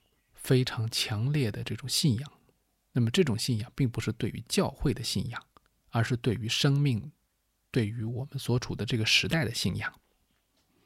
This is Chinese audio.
非常强烈的这种信仰，那么这种信仰并不是对于教会的信仰，而是对于生命，对于我们所处的这个时代的信仰